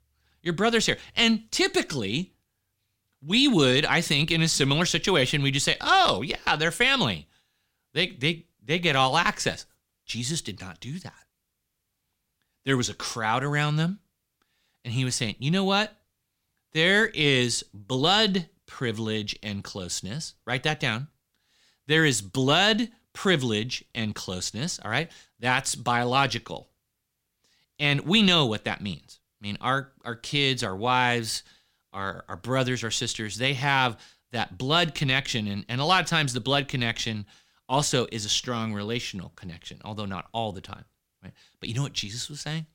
Your brother's here." And typically we would, I think in a similar situation, we just say, "Oh, yeah, they're family." They they they get all access. Jesus did not do that there was a crowd around them and he was saying you know what there is blood privilege and closeness write that down there is blood privilege and closeness all right that's biological and we know what that means i mean our our kids our wives our our brothers our sisters they have that blood connection and, and a lot of times the blood connection also is a strong relational connection although not all the time But you know what Jesus was saying?